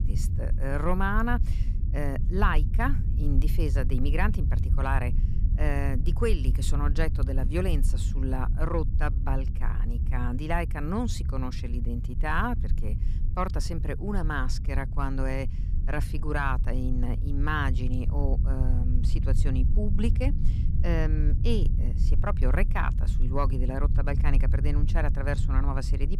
eh, romana, eh, laica, in difesa dei migranti, in particolare... Eh, di quelli che sono oggetto della violenza sulla rotta balcanica. Di laica non si conosce l'identità perché porta sempre una maschera quando è raffigurata in immagini o eh, situazioni pubbliche. Um, e eh, si è proprio recata sui luoghi della rotta balcanica per denunciare attraverso una nuova serie di